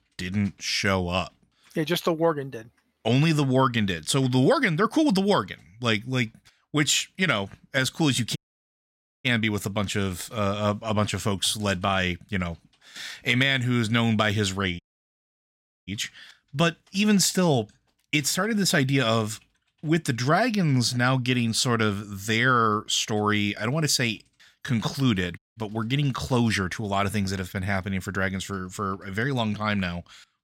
didn't show up. Yeah, just the Worgen did. Only the Worgen did. So the Worgen—they're cool with the Worgen, like like, which you know, as cool as you can be with a bunch of uh, a, a bunch of folks led by you know a man who's known by his rage. But even still, it started this idea of. With the dragons now getting sort of their story, I don't want to say concluded, but we're getting closure to a lot of things that have been happening for dragons for, for a very long time now.